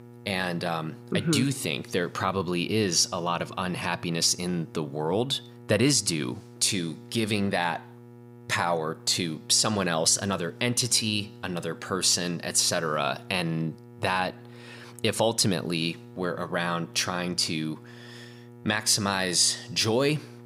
And um, mm-hmm. I do think there probably is a lot of unhappiness in the world that is due to giving that power to someone else, another entity, another person, etc. And that, if ultimately, we're around trying to maximize joy